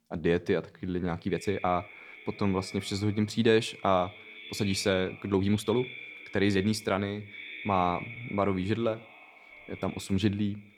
a diety a takovéhle nějaký věci a Potom vlastně v 6 hodin přijdeš a posadíš se k dlouhému stolu, který z jedné strany má barový židle, je tam osm židlí,